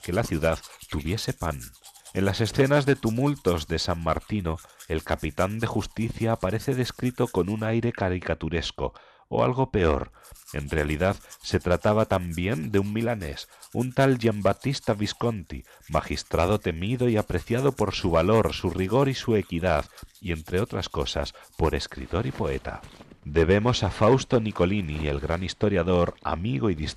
que la ciudad tuviese pan. En las escenas de tumultos de San Martino, el capitán de justicia aparece descrito con un aire caricaturesco, o algo peor. En realidad, se trataba también de un milanés, un tal Giambattista Visconti, magistrado temido y apreciado por su valor, su rigor y su equidad, y entre otras cosas, por escritor y poeta. Debemos a Fausto Nicolini, el gran historiador, amigo y